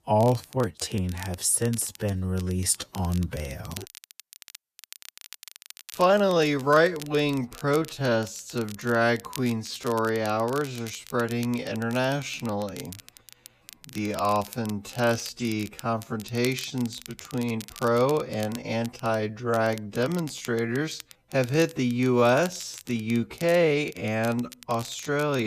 All fourteen have since been released on bail. Finally, right wing protests of drag queen story hours are spreading internationally. The often testy confrontations between pro and anti drag demonstrators have hit the US, the UK, and